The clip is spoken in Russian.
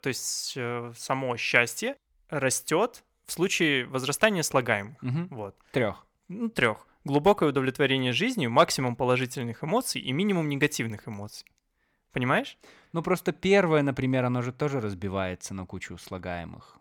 то есть само счастье растет в случае возрастания слагаемых. Угу. Вот трех. Ну, трех. Глубокое удовлетворение жизнью, максимум положительных эмоций и минимум негативных эмоций. Понимаешь? Ну, просто первое, например, оно же тоже разбивается на кучу слагаемых.